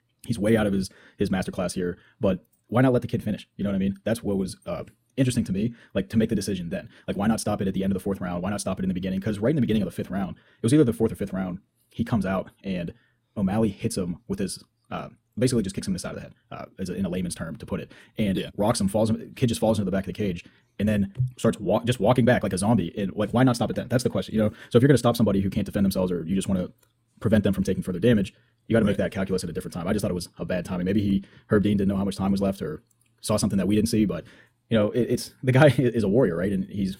He's way out of his his master class here. But why not let the kid finish? You know what I mean? That's what was uh, interesting to me. Like to make the decision then. Like why not stop it at the end of the fourth round? Why not stop it in the beginning? Because right in the beginning of the fifth round, it was either the fourth or fifth round. He comes out and. O'Malley hits him with his, uh, basically just kicks him in the side of the head, uh, as a, in a layman's term to put it, and yeah. rocks him, falls him, kid just falls into the back of the cage, and then starts walk, just walking back like a zombie. And like, why not stop it then? That's the question, you know. So if you're going to stop somebody who can't defend themselves, or you just want to prevent them from taking further damage, you got to right. make that calculus at a different time. I just thought it was a bad timing. Maybe he Herb Dean didn't know how much time was left, or. Saw something that we didn't see, but you know it, it's the guy is a warrior, right? And he's